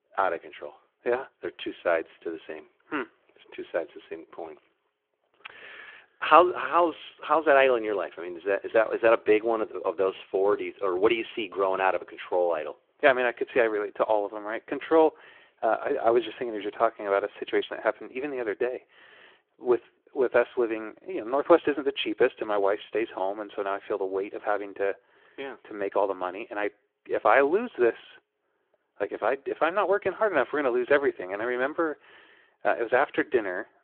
out of control yeah there are two sides to the same hmm. there's two sides to the same coin How's how's how's that idol in your life? I mean, is that is that is that a big one of the, of those four? Do you, or what do you see growing out of a control idol? Yeah, I mean, I could see I relate to all of them, right? Control. Uh, I, I was just thinking as you're talking about a situation that happened even the other day, with with us living. You know, Northwest isn't the cheapest, and my wife stays home, and so now I feel the weight of having to yeah. to make all the money. And I if I lose this, like if I if I'm not working hard enough, we're going to lose everything. And I remember. Uh, it was after dinner,